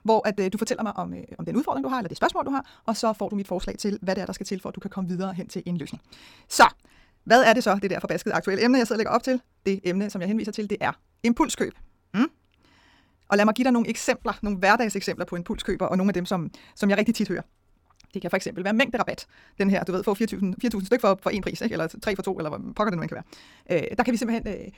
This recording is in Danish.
hvor at øh, du fortæller mig om, øh, om den udfordring, du har, eller det spørgsmål, du har, og så får du mit forslag til, hvad det er, der skal til, for at du kan komme videre hen til en løsning. Så, hvad er det så, det der forbasket aktuelle emne, jeg sidder og lægger op til? Det emne, som jeg henviser til, det er impulskøb. Hmm? Og lad mig give dig nogle eksempler, nogle hverdagseksempler på en pulskøber og nogle af dem som, som jeg rigtig tit hører. Det kan for eksempel være mængderabat, den her. Du ved, få 4.000 4.000 styk for for en pris, ikke? eller tre for to, eller hvor pokker det nu end kan være. Øh, der kan vi simpelthen øh,